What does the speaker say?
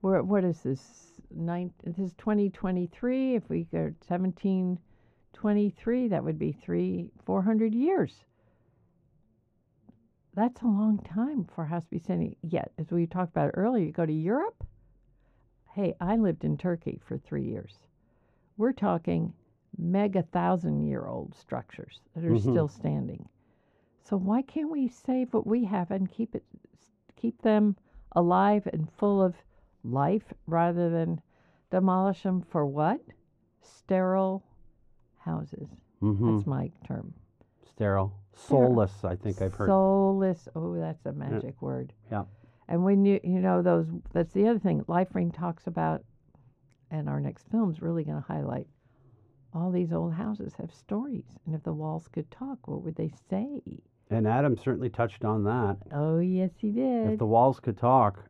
we're, what is this ninth? This twenty twenty three. If we go seventeen twenty three, that would be three four hundred years. That's a long time for has to be standing. Yet, as we talked about earlier, you go to Europe. Hey, I lived in Turkey for three years. We're talking mega thousand year old structures that are mm-hmm. still standing. So, why can't we save what we have and keep it, keep them alive and full of life rather than demolish them for what? Sterile houses. Mm-hmm. That's my term. Sterile. Soulless, I think Soul-less. I've heard. Soulless. Oh, that's a magic yeah. word. Yeah. And when you, you know, those, that's the other thing Life Ring talks about, and our next film is really going to highlight. All these old houses have stories, and if the walls could talk, what would they say? And Adam certainly touched on that. Oh, yes, he did. If the walls could talk,